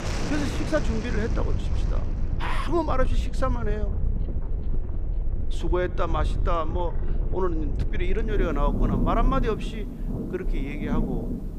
그래서 식사 준비를 했다고 칩시다 아무 말 없이 식사만 해요 수고했다. 맛있다. 뭐, 오늘은 특별히 이런 요리가 나왔거나, 말 한마디 없이 그렇게 얘기하고,